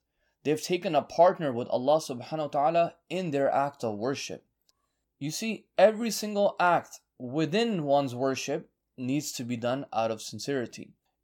they have taken a partner with Allah Subhanahu wa Taala in their act of worship. You see, every single act within one's worship needs to be done out of sincerity.